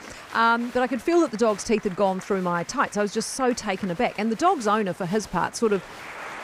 Um, but I could feel that the dog's teeth had gone through my tights. I was just so taken aback. And the dog's owner, for his part, sort of